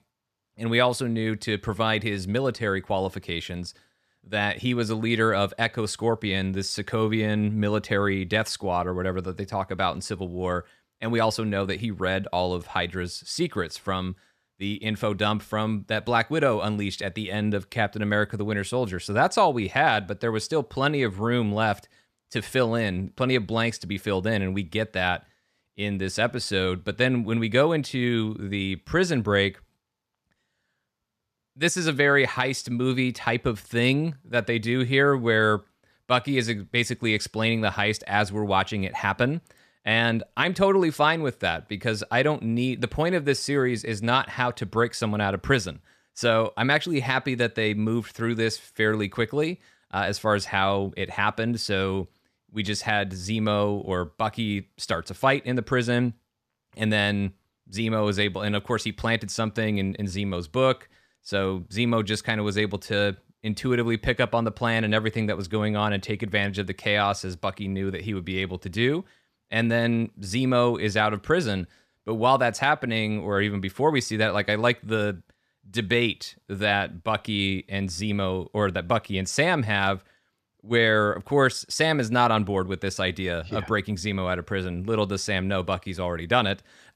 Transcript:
and we also knew to provide his military qualifications, that he was a leader of Echo Scorpion, this Sokovian military death squad or whatever that they talk about in Civil War. And we also know that he read all of Hydra's secrets from the info dump from that Black Widow unleashed at the end of Captain America the Winter Soldier. So that's all we had, but there was still plenty of room left to fill in, plenty of blanks to be filled in. And we get that in this episode. But then when we go into the prison break, this is a very heist movie type of thing that they do here, where Bucky is basically explaining the heist as we're watching it happen and i'm totally fine with that because i don't need the point of this series is not how to break someone out of prison so i'm actually happy that they moved through this fairly quickly uh, as far as how it happened so we just had zemo or bucky starts a fight in the prison and then zemo is able and of course he planted something in, in zemo's book so zemo just kind of was able to intuitively pick up on the plan and everything that was going on and take advantage of the chaos as bucky knew that he would be able to do and then Zemo is out of prison. But while that's happening, or even before we see that, like I like the debate that Bucky and Zemo, or that Bucky and Sam have, where of course Sam is not on board with this idea yeah. of breaking Zemo out of prison. Little does Sam know Bucky's already done it.